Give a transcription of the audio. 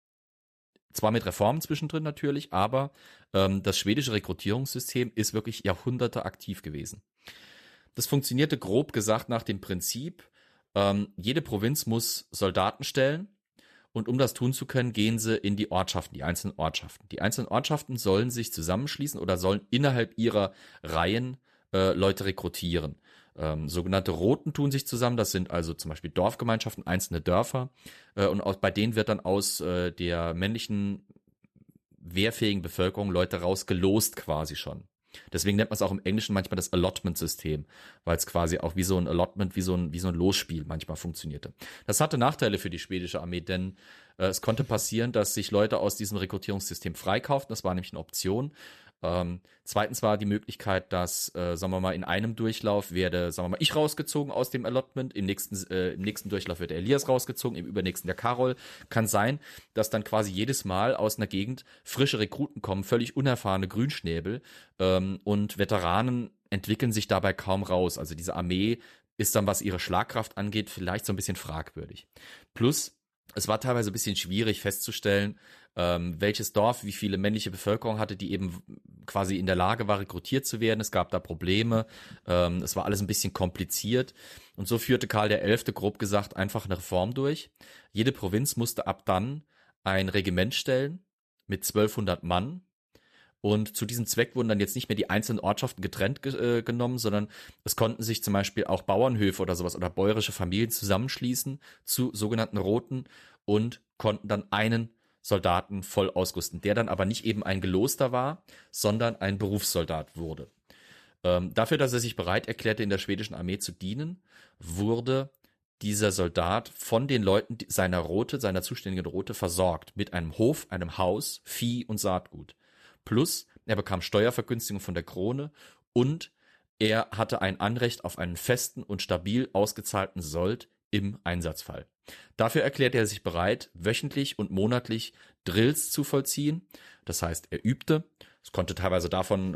Zwar mit Reformen zwischendrin natürlich, aber ähm, das schwedische Rekrutierungssystem ist wirklich jahrhunderte aktiv gewesen. Das funktionierte grob gesagt nach dem Prinzip, ähm, jede Provinz muss Soldaten stellen und um das tun zu können, gehen sie in die Ortschaften, die einzelnen Ortschaften. Die einzelnen Ortschaften sollen sich zusammenschließen oder sollen innerhalb ihrer Reihen äh, Leute rekrutieren. Sogenannte Roten tun sich zusammen, das sind also zum Beispiel Dorfgemeinschaften, einzelne Dörfer, und auch bei denen wird dann aus der männlichen wehrfähigen Bevölkerung Leute raus gelost quasi schon. Deswegen nennt man es auch im Englischen manchmal das Allotment-System, weil es quasi auch wie so ein Allotment, wie so ein, wie so ein Losspiel manchmal funktionierte. Das hatte Nachteile für die schwedische Armee, denn es konnte passieren, dass sich Leute aus diesem Rekrutierungssystem freikauften, das war nämlich eine Option. Ähm, zweitens war die Möglichkeit, dass, äh, sagen wir mal, in einem Durchlauf werde, sagen wir mal, ich rausgezogen aus dem Allotment, im nächsten, äh, im nächsten Durchlauf wird der Elias rausgezogen, im übernächsten der Karol. Kann sein, dass dann quasi jedes Mal aus einer Gegend frische Rekruten kommen, völlig unerfahrene Grünschnäbel ähm, und Veteranen entwickeln sich dabei kaum raus. Also diese Armee ist dann, was ihre Schlagkraft angeht, vielleicht so ein bisschen fragwürdig. Plus, es war teilweise ein bisschen schwierig, festzustellen, ähm, welches Dorf wie viele männliche Bevölkerung hatte, die eben quasi in der Lage war, rekrutiert zu werden. Es gab da Probleme. Ähm, es war alles ein bisschen kompliziert. Und so führte Karl der grob gesagt einfach eine Reform durch. Jede Provinz musste ab dann ein Regiment stellen mit 1200 Mann. Und zu diesem Zweck wurden dann jetzt nicht mehr die einzelnen Ortschaften getrennt ge- äh, genommen, sondern es konnten sich zum Beispiel auch Bauernhöfe oder sowas oder bäuerische Familien zusammenschließen zu sogenannten Roten und konnten dann einen Soldaten voll ausgusten, der dann aber nicht eben ein Geloster war, sondern ein Berufssoldat wurde. Ähm, dafür, dass er sich bereit erklärte, in der schwedischen Armee zu dienen, wurde dieser Soldat von den Leuten seiner Rote, seiner zuständigen Rote versorgt mit einem Hof, einem Haus, Vieh und Saatgut. Plus er bekam Steuervergünstigung von der Krone und er hatte ein Anrecht auf einen festen und stabil ausgezahlten Sold im Einsatzfall. Dafür erklärte er sich bereit, wöchentlich und monatlich Drills zu vollziehen. Das heißt, er übte. Es konnte teilweise davon,